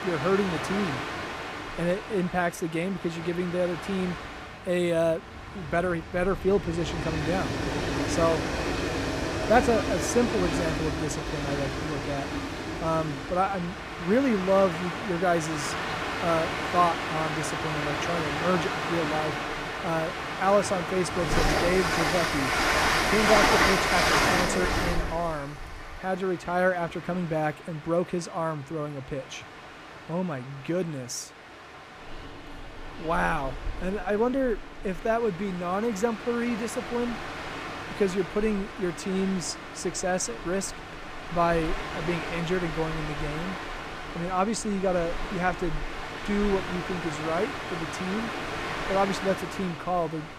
You're hurting the team, and it impacts the game because you're giving the other team a uh, better better field position coming down. So. That's a, a simple example of discipline I like to look at. Um, but I I'm really love you, your guys' uh, thought on discipline and like trying to merge it with real life. Uh, Alice on Facebook says Dave Dravecki came back to pitch after cancer in arm, had to retire after coming back, and broke his arm throwing a pitch. Oh my goodness. Wow. And I wonder if that would be non exemplary discipline because you're putting your team's success at risk by being injured and going in the game. I mean, obviously you got to you have to do what you think is right for the team, but obviously that's a team call. The